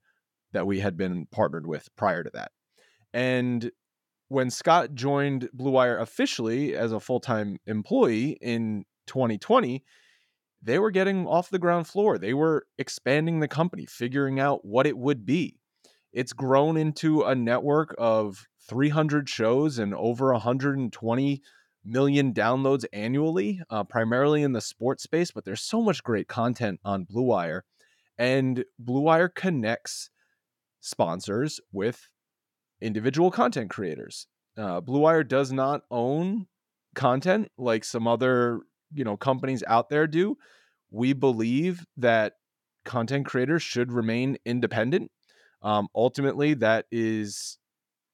that we had been partnered with prior to that. And when scott joined blue wire officially as a full-time employee in 2020 they were getting off the ground floor they were expanding the company figuring out what it would be it's grown into a network of 300 shows and over 120 million downloads annually uh, primarily in the sports space but there's so much great content on blue wire and blue wire connects sponsors with Individual content creators. Uh, Blue Wire does not own content like some other, you know, companies out there do. We believe that content creators should remain independent. Um, ultimately, that is